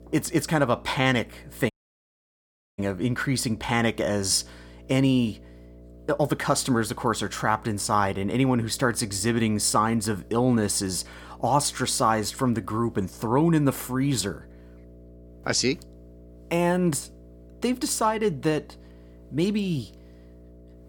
it's it's kind of a panic thing of increasing panic as any all the customers, of course, are trapped inside, and anyone who starts exhibiting signs of illness is ostracized from the group and thrown in the freezer. I see. And they've decided that maybe